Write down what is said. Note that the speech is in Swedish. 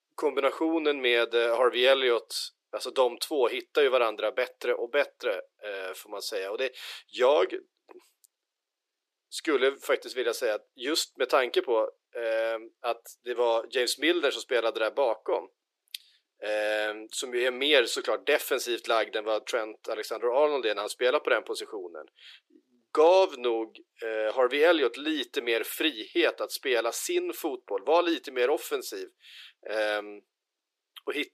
kombinationen med Harvey Elliott, alltså de två hittar ju varandra bättre och bättre. Eh, får man säga. Och det, jag skulle faktiskt vilja säga att just med tanke på att det var James Milder som spelade där bakom, som ju är mer såklart defensivt lagd än vad Trent Alexander-Arnold är när han spelar på den positionen, gav nog Harvey Elliott lite mer frihet att spela sin fotboll, var lite mer offensiv och